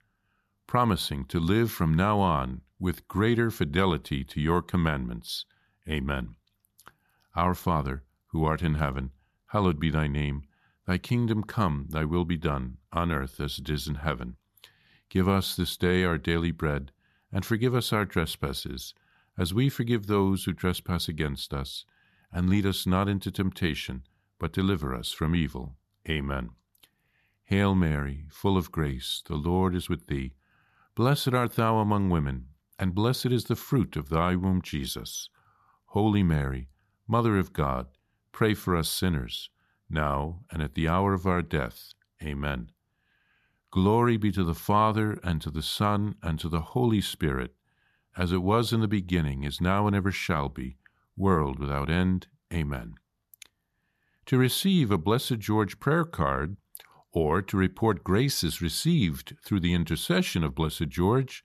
Promising to live from now on with greater fidelity to your commandments. Amen. Our Father, who art in heaven, hallowed be thy name. Thy kingdom come, thy will be done, on earth as it is in heaven. Give us this day our daily bread, and forgive us our trespasses, as we forgive those who trespass against us. And lead us not into temptation, but deliver us from evil. Amen. Hail Mary, full of grace, the Lord is with thee. Blessed art thou among women, and blessed is the fruit of thy womb, Jesus. Holy Mary, Mother of God, pray for us sinners, now and at the hour of our death. Amen. Glory be to the Father, and to the Son, and to the Holy Spirit, as it was in the beginning, is now, and ever shall be, world without end. Amen. To receive a Blessed George Prayer Card, or to report graces received through the intercession of Blessed George,